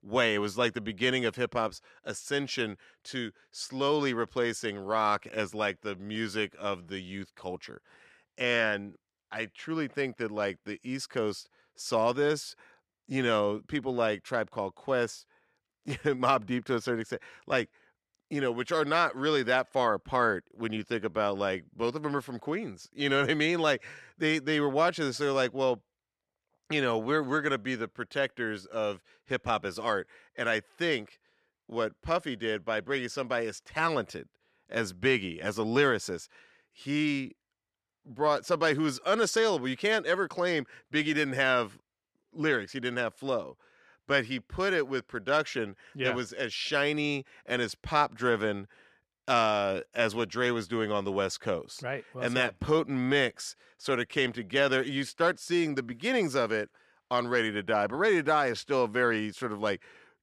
way. It was like the beginning of hip hop's ascension to slowly replacing rock as like the music of the youth culture. And I truly think that like the East Coast saw this, you know, people like Tribe Called Quest. Mob deep to a certain extent, like you know, which are not really that far apart when you think about. Like both of them are from Queens, you know what I mean? Like they they were watching this. They're like, well, you know, we're we're gonna be the protectors of hip hop as art. And I think what Puffy did by bringing somebody as talented as Biggie as a lyricist, he brought somebody who is unassailable. You can't ever claim Biggie didn't have lyrics. He didn't have flow. But he put it with production yeah. that was as shiny and as pop-driven uh, as what Dre was doing on the West Coast, right? Well, and sad. that potent mix sort of came together. You start seeing the beginnings of it on Ready to Die, but Ready to Die is still a very sort of like